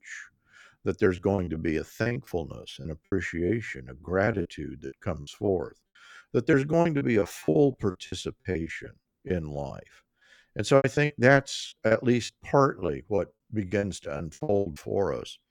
that there's going to be a thankfulness, an appreciation, a gratitude that comes forth, that there's going to be a full participation in life. and so i think that's at least partly what begins to unfold for us,